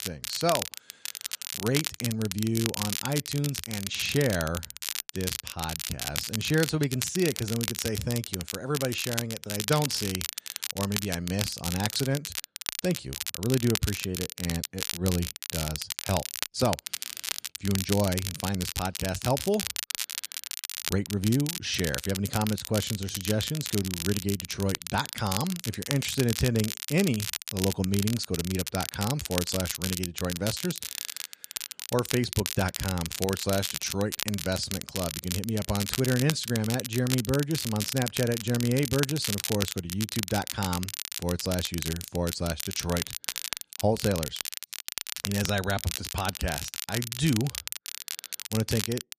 things. So rate and review on iTunes and share. This podcast and share it so we can see it because then we could say thank you. And for everybody sharing it that I don't see or maybe I miss on accident, thank you. I really do appreciate it and it really does help. So if you enjoy and find this podcast helpful, rate, review, share. If you have any comments, questions, or suggestions, go to renegadedetroit.com. If you're interested in attending any of the local meetings, go to meetup.com forward slash renegade Detroit investors. Or Facebook.com forward slash Detroit Investment Club. You can hit me up on Twitter and Instagram at Jeremy Burgess. I'm on Snapchat at Jeremy A. Burgess. And of course go to YouTube.com forward slash user forward slash Detroit Wholesalers. And as I wrap up this podcast, I do want to take it,